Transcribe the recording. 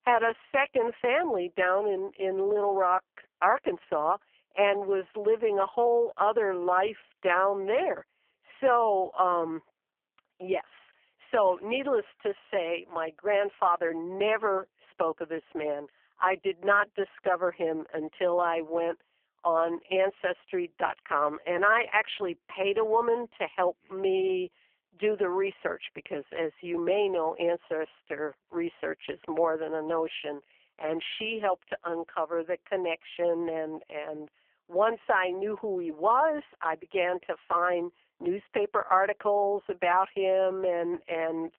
had a second family down in, in Little Rock, Arkansas, and was living a whole other life down there. So, um, yes. So, needless to say, my grandfather never spoke of this man. I did not discover him until I went on ancestry.com. And I actually paid a woman to help me do the research because, as you may know, ancestor research is more than a notion. And she helped to uncover the connection and, and, once I knew who he was, I began to find newspaper articles about him and and